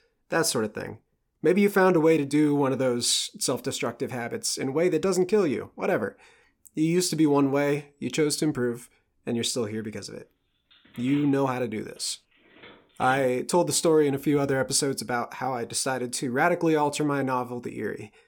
That sort of thing. Maybe you found a way to do one of those self destructive habits in a way that doesn't kill you. Whatever. You used to be one way, you chose to improve, and you're still here because of it. You know how to do this. I told the story in a few other episodes about how I decided to radically alter my novel, The Eerie.